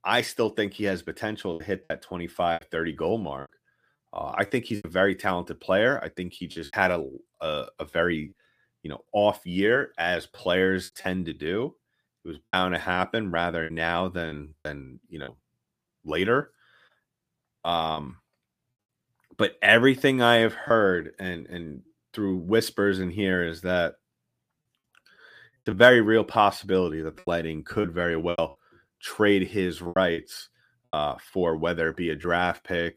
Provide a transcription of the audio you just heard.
i still think he has potential to hit that 25 30 goal mark uh i think he's a very talented player i think he just had a, a a very you know off year as players tend to do it was bound to happen rather now than than you know later um but everything i have heard and and through whispers in here is that it's a very real possibility that the lighting could very well trade his rights uh, for whether it be a draft pick